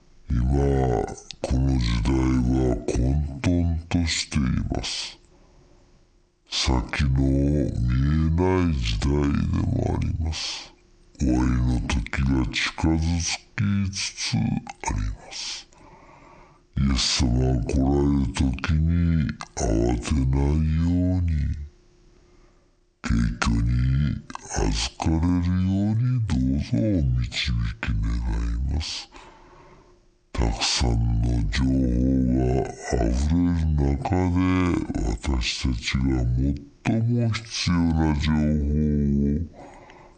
今、この時代は混沌としています。先の見えない時代でもあります。終わりの時が近づきつつあります。イエス様が来られる時に慌てないように。警虚に預かれるようにどうぞお導き願います。たくさんの情報が溢れる中で私たちが最も必要な情報を